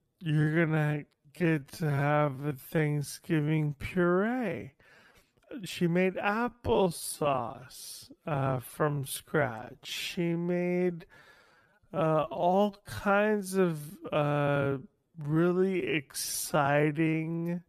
you're gonna get to have a thanksgiving puree she made applesauce uh, from scratch she made uh, all kinds of uh, really exciting